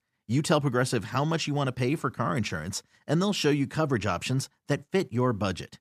You tell Progressive how much you want to pay for car insurance, and they'll show you coverage options that fit your budget.